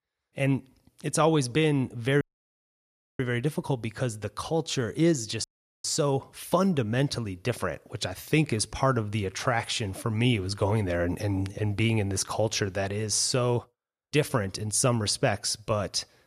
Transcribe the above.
And it's always been very, very difficult because the culture is just so fundamentally different, which I think is part of the attraction for me was going there and, and, and being in this culture that is so. Different in some respects, but